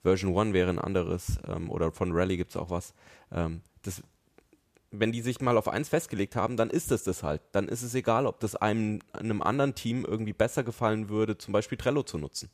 Version One wäre ein anderes. Ähm, oder von Rally es auch was. Ähm, das, wenn die sich mal auf eins festgelegt haben, dann ist es das, das halt. Dann ist es egal, ob das einem einem anderen Team irgendwie besser gefallen würde, zum Beispiel Trello zu nutzen.